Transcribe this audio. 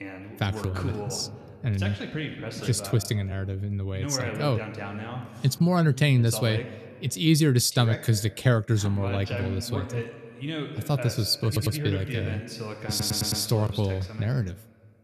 factual evidence and right. just twisting a narrative in the way it's like oh it's more entertaining this way it's easier to stomach because the characters are more likable this way it's like i thought this was supposed to be like a historical narrative